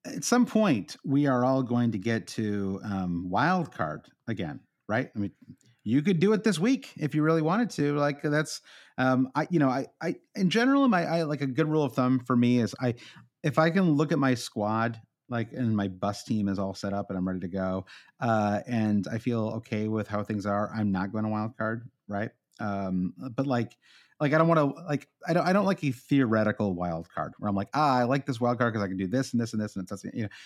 at some point we are all going to get to um wild card again right i mean you could do it this week if you really wanted to like that's um i you know i i in general my i like a good rule of thumb for me is i if i can look at my squad like and my bus team is all set up and i'm ready to go uh and i feel okay with how things are i'm not going to wild card right um but like like I don't want to like I don't I don't like a theoretical wild card where I'm like ah I like this wild card because I can do this and this and this and it's you know